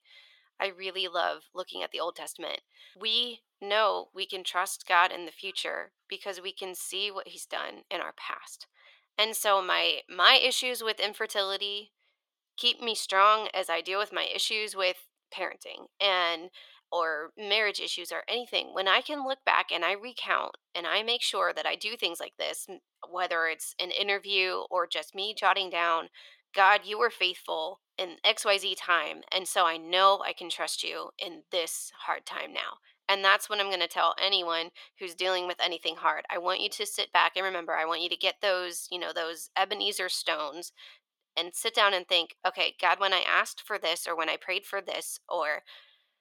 I really love looking at the Old Testament. We know we can trust God in the future because we can see what he's done in our past and so my, my issues with infertility keep me strong as i deal with my issues with parenting and or marriage issues or anything when i can look back and i recount and i make sure that i do things like this whether it's an interview or just me jotting down god you were faithful in xyz time and so i know i can trust you in this hard time now and that's what i'm going to tell anyone who's dealing with anything hard i want you to sit back and remember i want you to get those you know those ebenezer stones and sit down and think okay god when i asked for this or when i prayed for this or